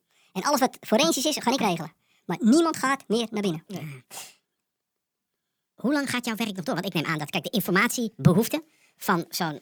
En alles wat forensisch is, ga ik regelen. Maar niemand gaat meer naar binnen. Ja. Hoe lang gaat jouw werk nog door? Want ik neem aan dat, kijk, de informatiebehoefte van zo'n